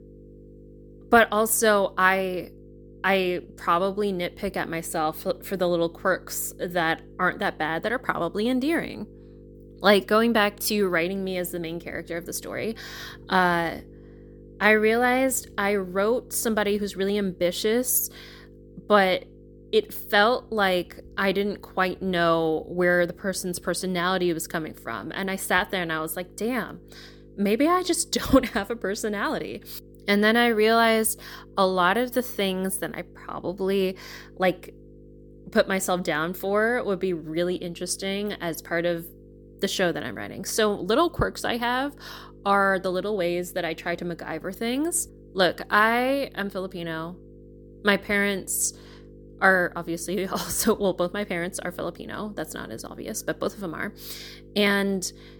but also I. I probably nitpick at myself for, for the little quirks that aren't that bad that are probably endearing. Like going back to writing me as the main character of the story, uh, I realized I wrote somebody who's really ambitious, but it felt like I didn't quite know where the person's personality was coming from. And I sat there and I was like, damn, maybe I just don't have a personality. And then I realized a lot of the things that I probably like put myself down for would be really interesting as part of the show that I'm writing. So little quirks I have are the little ways that I try to MacGyver things. Look, I am Filipino. My parents are obviously also, well, both my parents are Filipino. That's not as obvious, but both of them are. And